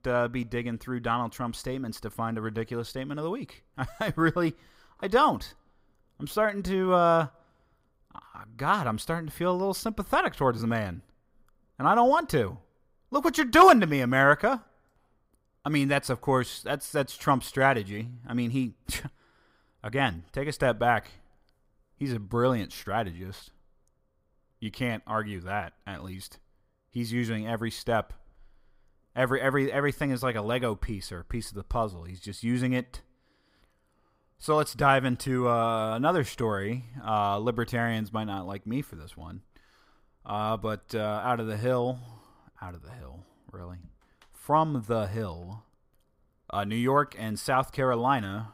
uh, be digging through Donald Trump's statements to find a ridiculous statement of the week. I really, I don't. I'm starting to. Uh, God, I'm starting to feel a little sympathetic towards the man, and I don't want to. Look what you're doing to me, America. I mean, that's of course that's that's Trump's strategy. I mean, he. Again, take a step back. He's a brilliant strategist. You can't argue that. At least, he's using every step. Every every everything is like a Lego piece or a piece of the puzzle. He's just using it. So let's dive into uh, another story. Uh, libertarians might not like me for this one, uh, but uh, out of the hill, out of the hill, really, from the hill, uh, New York and South Carolina